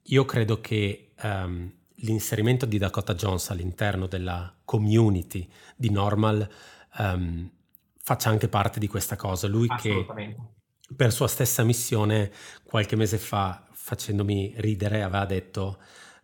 io credo che um, l'inserimento di Dakota Jones all'interno della community di normal um, faccia anche parte di questa cosa lui che per sua stessa missione qualche mese fa facendomi ridere, aveva detto uh,